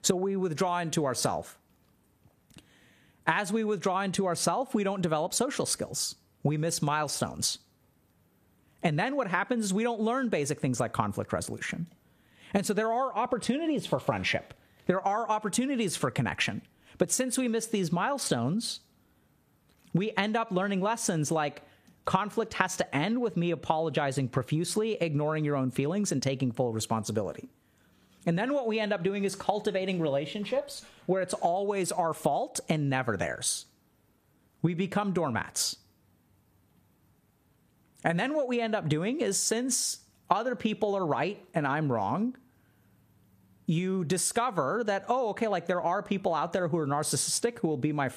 So, we withdraw into ourself. As we withdraw into ourself, we don't develop social skills. We miss milestones. And then what happens is we don't learn basic things like conflict resolution. And so, there are opportunities for friendship, there are opportunities for connection. But since we miss these milestones, we end up learning lessons like conflict has to end with me apologizing profusely, ignoring your own feelings, and taking full responsibility. And then what we end up doing is cultivating relationships where it's always our fault and never theirs. We become doormats. And then what we end up doing is since other people are right and I'm wrong, you discover that oh okay like there are people out there who are narcissistic who will be my